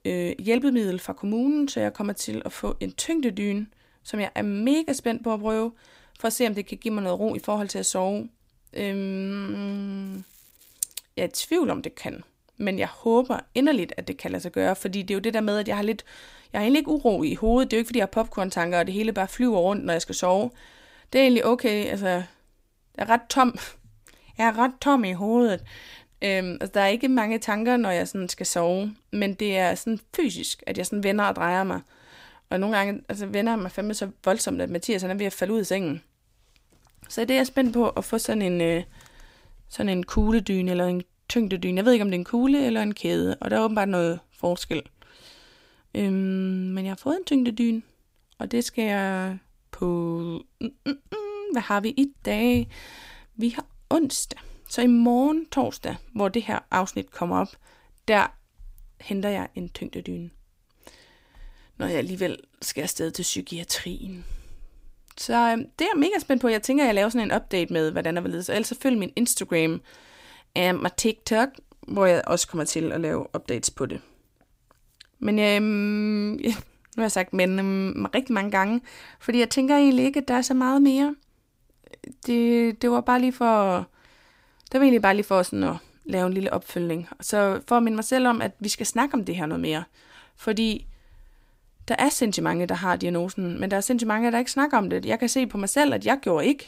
hjælpemiddel fra kommunen, så jeg kommer til at få en tyngdedyn, som jeg er mega spændt på at prøve, for at se, om det kan give mig noget ro i forhold til at sove. Øhm, jeg er i tvivl om, det kan men jeg håber inderligt, at det kan lade sig gøre, fordi det er jo det der med, at jeg har lidt, jeg har egentlig ikke uro i hovedet, det er jo ikke, fordi jeg har popcorn-tanker, og det hele bare flyver rundt, når jeg skal sove. Det er egentlig okay, altså, jeg er ret tom, jeg er ret tom i hovedet. og øhm, altså, der er ikke mange tanker, når jeg sådan, skal sove, men det er sådan fysisk, at jeg sådan vender og drejer mig. Og nogle gange, altså, vender jeg mig fandme så voldsomt, at Mathias er ved at falde ud af sengen. Så er det jeg er spændt på at få sådan en, sådan en kugledyne, eller en Tyngdedyne. Jeg ved ikke, om det er en kugle eller en kæde, og der er åbenbart noget forskel. Øhm, men jeg har fået en tyngdedyn, og det skal jeg på... Mm-mm, hvad har vi i dag? Vi har onsdag. Så i morgen torsdag, hvor det her afsnit kommer op, der henter jeg en tyngdedyn. Når jeg alligevel skal afsted til psykiatrien. Så øhm, det er jeg mega spændt på. Jeg tænker, at jeg laver sådan en update med, hvordan der vil ledes. Ellers så følg min instagram Um, og TikTok, hvor jeg også kommer til at lave updates på det. Men um, jeg... Ja, nu har jeg sagt men um, rigtig mange gange. Fordi jeg tænker egentlig ikke, at der er så meget mere. Det, det var bare lige for... Det var egentlig bare lige for sådan at lave en lille opfølgning. Så for at minde mig selv om, at vi skal snakke om det her noget mere. Fordi der er sindssygt mange, der har diagnosen. Men der er sindssygt mange, der ikke snakker om det. Jeg kan se på mig selv, at jeg gjorde ikke